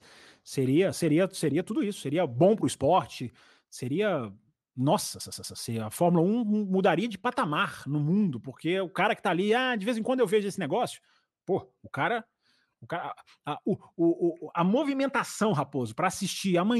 Seria, seria, seria tudo isso. Seria bom para o esporte, seria... Nossa, se a Fórmula 1 mudaria de patamar no mundo, porque o cara que tá ali, ah, de vez em quando eu vejo esse negócio. Pô, o cara. o cara, a, a, a, a, a, a, a movimentação, raposo, para assistir